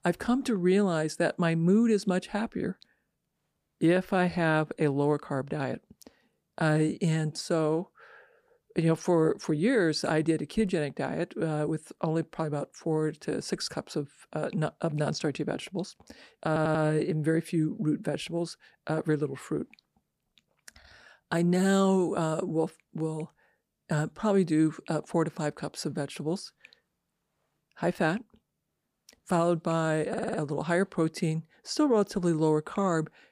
I've come to realize that my mood is much happier. If I have a lower carb diet, uh, and so you know, for for years I did a ketogenic diet uh, with only probably about four to six cups of uh, no, of non-starchy vegetables, uh, and very few root vegetables, uh, very little fruit. I now uh, will will uh, probably do uh, four to five cups of vegetables, high fat, followed by a little higher protein, still relatively lower carb.